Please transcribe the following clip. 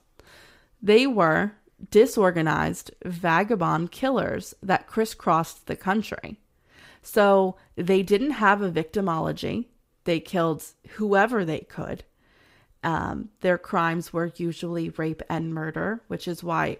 they were disorganized vagabond killers that crisscrossed the country. So they didn't have a victimology, they killed whoever they could. Um, their crimes were usually rape and murder which is why it